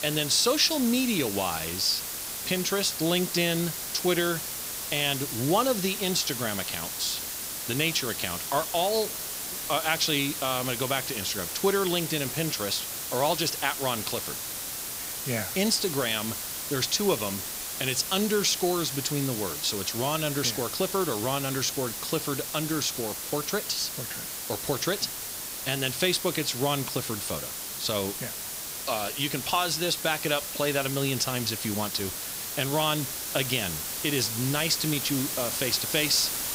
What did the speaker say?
And then, social media wise, Pinterest, LinkedIn, Twitter. And one of the Instagram accounts, the nature account, are all uh, actually, uh, I'm gonna go back to Instagram. Twitter, LinkedIn, and Pinterest are all just at Ron Clifford. Yeah. Instagram, there's two of them, and it's underscores between the words. So it's Ron underscore yeah. Clifford or Ron underscore Clifford underscore portraits. Portrait. Or portrait. Yeah. And then Facebook, it's Ron Clifford photo. So yeah. uh, you can pause this, back it up, play that a million times if you want to. And Ron, again, it is nice to meet you face to face.